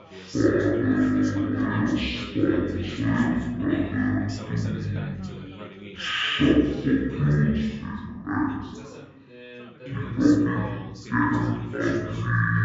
father or your spouse or your brother to? Shop for clothes for you, right? He'd probably get an ugly,